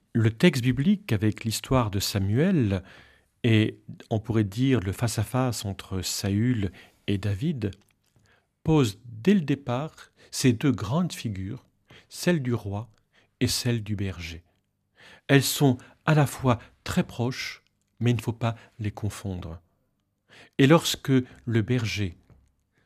le texte biblique avec l'histoire de Samuel, et on pourrait dire le face-à-face entre Saül et David, pose dès le départ ces deux grandes figures, celle du roi, et celle du berger. Elles sont à la fois très proches, mais il ne faut pas les confondre. Et lorsque le berger